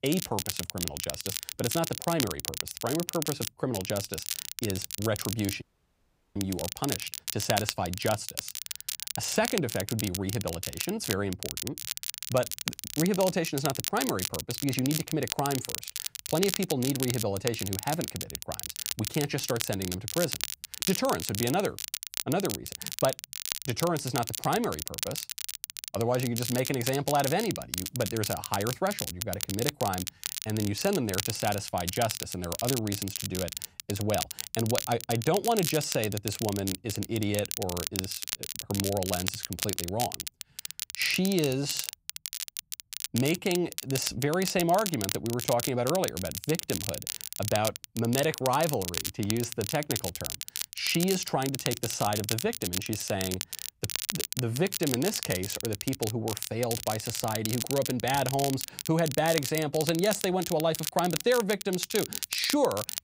a purpose of criminal justice, but it's not the primary purpose. The primary purpose of criminal justice is retribution. crime, you are punished to satisfy justice. A second effect would be rehabilitation, it's very important. But rehabilitation is not the primary purpose because you need to commit a crime first. Plenty of people need rehabilitation who haven't committed crimes. We can't just start sending them to prison. Deterrence would be another, another reason. But deterrence is not the primary purpose. Otherwise, you could just make an example out of anybody. You, but there is a higher threshold. You've got to commit a crime, and then you send them there to satisfy justice. And there are other reasons to do it as well. And what I, I don't want to just say that this woman is an idiot or is her moral lens is completely wrong. She is making this very same argument that we were talking about earlier about victimhood about mimetic rivalry to use the technical term she is trying to take the side of the victim and she's saying the, the, the victim in this case are the people who were failed by society who grew up in bad homes who had bad examples and yes they went to a life of crime but they're victims too sure